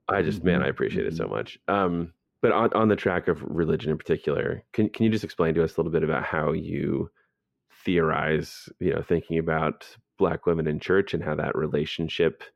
I just, man, I appreciate it so much. Um, but on, on the track of religion in particular, can can you just explain to us a little bit about how you theorize, you know, thinking about Black women in church and how that relationship